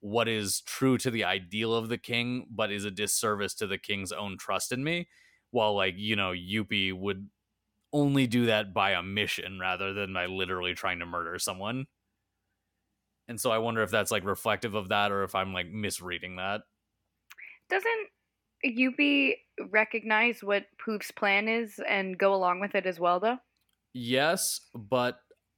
what is true to the ideal of the king, but is a disservice to the king's own trust in me. While, like, you know, Yuppie would only do that by a mission rather than by literally trying to murder someone. And so I wonder if that's like reflective of that or if I'm like misreading that. Doesn't Yuppie recognize what Poof's plan is and go along with it as well, though? Yes, but